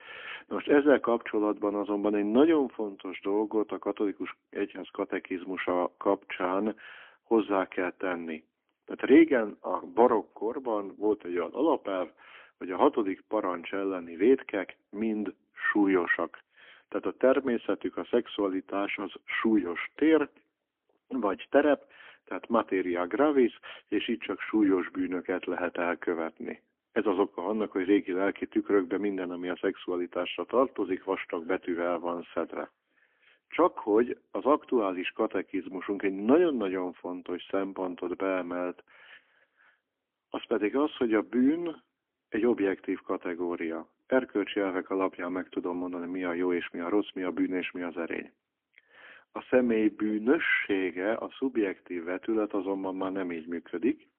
Most ezzel kapcsolatban azonban egy nagyon fontos dolgot a katolikus egyház katekizmusa kapcsán hozzá kell tenni. Tehát régen a barokkorban volt egy alapelv, hogy a hatodik parancs elleni védkek mind súlyosak. Tehát a természetük, a szexualitás az súlyos tér, vagy terep, tehát materia gravis, és itt csak súlyos bűnöket lehet elkövetni. Ez az oka annak, hogy régi lelki tükrökben minden, ami a szexualitásra tartozik, vastag betűvel van szedve. Csak hogy az aktuális katekizmusunk egy nagyon-nagyon fontos szempontot beemelt, az pedig az, hogy a bűn egy objektív kategória. Erkölcsi elvek alapján meg tudom mondani, mi a jó és mi a rossz, mi a bűn és mi az erény. A személy bűnössége, a szubjektív vetület azonban már nem így működik,